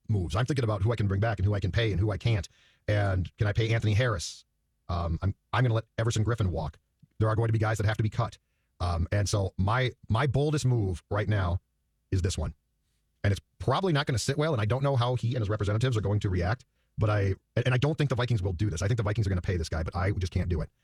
Moves. I'm thinking about who I can bring back and who I can pay and who I can't. And can I pay Anthony Harris? Um, I'm I'm going to let Everson Griffin walk. There are going to be guys that have to be cut. Um, and so my my boldest move right now is this one, and it's probably not going to sit well. And I don't know how he and his representatives are going to react, but I. And I don't think the Vikings will do this. I think the Vikings are going to pay this guy, but I just can't do it.